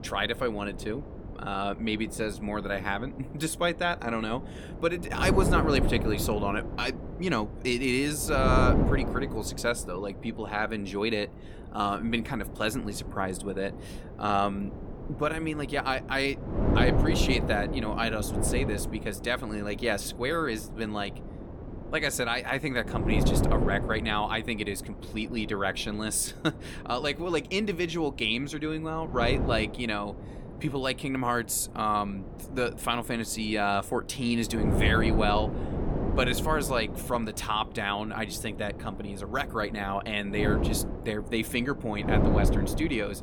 try it if I wanted to. Uh, maybe it says more that I haven't, despite that. I don't know, but it, I was not really particularly sold on it. I, you know, it, it is, uh, pretty critical success though. Like people have enjoyed it, uh, and been kind of pleasantly surprised with it. Um, but I mean, like, yeah, I, I, I appreciate that, you know, IDOS would say this because definitely like, yeah, Square has been like, like I said, I, I think that company is just a wreck right now. I think it is completely directionless. uh, like well, like individual games are doing well, right? Like you know, people like Kingdom Hearts. Um, the Final Fantasy uh 14 is doing very well. But as far as like from the top down, I just think that company is a wreck right now, and they are just they they finger point at the Western studios